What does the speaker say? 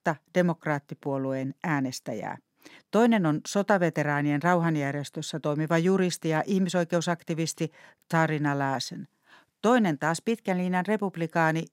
demokraattipuolueen äänestäjää. Toinen on sotaveteraanien rauhanjärjestössä toimiva juristi ja ihmisoikeusaktivisti Tarina Lääsen. Toinen taas pitkän liinan republikaani